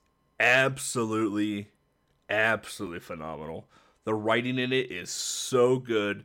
absolutely, absolutely phenomenal. The writing in it is so good,